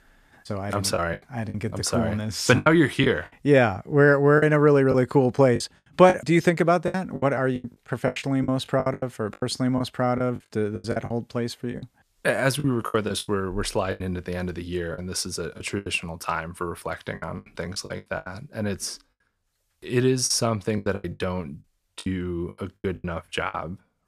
Mm. So I didn't, I'm sorry, I didn't get I'm the sorry. coolness. But now you're here. Yeah, we're we're in a really really cool place. But do you think about that? What are you professionally most proud of, or personally most proud of? Does, does that hold place for you? As we record this, we're we're sliding into the end of the year, and this is a, a traditional time for reflecting on things like that. And it's it is something that I don't do a good enough job